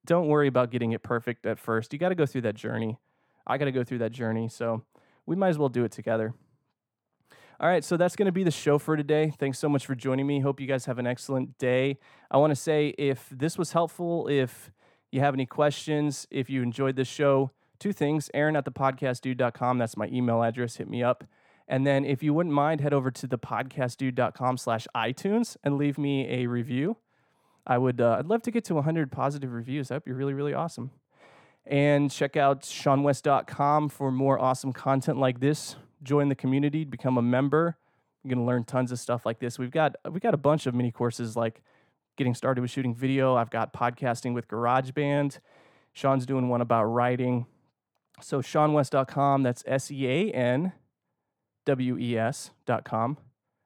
don't worry about getting it perfect at first you got to go through that journey i got to go through that journey so we might as well do it together all right so that's going to be the show for today thanks so much for joining me hope you guys have an excellent day i want to say if this was helpful if you have any questions if you enjoyed the show two things aaron at the podcast dude.com that's my email address hit me up and then, if you wouldn't mind, head over to thepodcastdude.com slash iTunes and leave me a review. I would uh, I'd love to get to 100 positive reviews. That'd be really, really awesome. And check out seanwest.com for more awesome content like this. Join the community, become a member. You're going to learn tons of stuff like this. We've got, we've got a bunch of mini courses like getting started with shooting video. I've got podcasting with GarageBand. Sean's doing one about writing. So, seanwest.com, that's S E A N wes dot com,